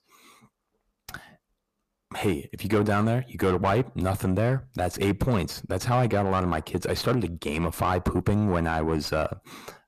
Hey, if you go down there, you go to wipe, nothing there, that's 8 points. That's how I got a lot of my kids. I started to gamify pooping when I was uh